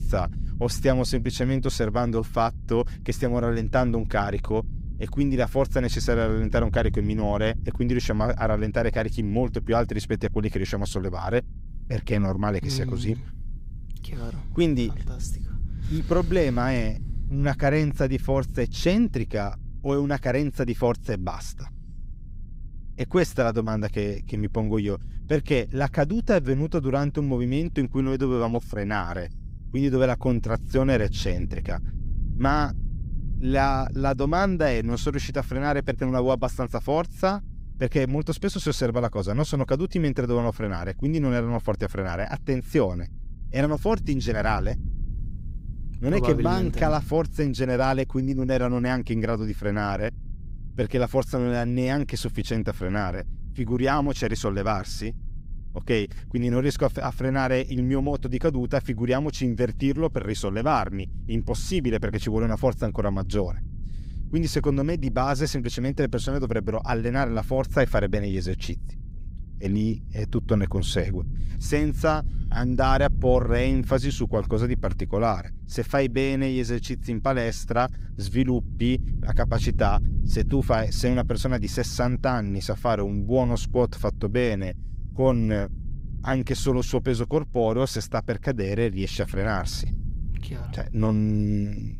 o stiamo semplicemente osservando il fatto che stiamo rallentando un carico e quindi la forza necessaria a rallentare un carico è minore e quindi riusciamo a, a rallentare carichi molto più alti rispetto a quelli che riusciamo a sollevare perché è normale che sia così? Mm, chiaro. Quindi fantastico. il problema è una carenza di forza eccentrica. O è una carenza di forza e basta, e questa è la domanda che, che mi pongo io, perché la caduta è avvenuta durante un movimento in cui noi dovevamo frenare quindi dove la contrazione era eccentrica. Ma la, la domanda è: non sono riuscito a frenare perché non avevo abbastanza forza? Perché molto spesso si osserva la cosa: non sono caduti mentre dovevano frenare, quindi non erano forti a frenare. Attenzione, erano forti in generale. Non è che manca la forza in generale, quindi non erano neanche in grado di frenare, perché la forza non è neanche sufficiente a frenare. Figuriamoci a risollevarsi, ok? Quindi non riesco a, f- a frenare il mio moto di caduta, figuriamoci invertirlo per risollevarmi. È impossibile, perché ci vuole una forza ancora maggiore. Quindi, secondo me, di base, semplicemente le persone dovrebbero allenare la forza e fare bene gli esercizi. E lì è tutto ne consegue. Senza andare a porre enfasi su qualcosa di particolare. Se fai bene gli esercizi in palestra, sviluppi la capacità. Se tu fai, sei una persona di 60 anni, sa fare un buono squat fatto bene, con anche solo il suo peso corporeo. Se sta per cadere, riesce a frenarsi. Chiaro. Cioè, non...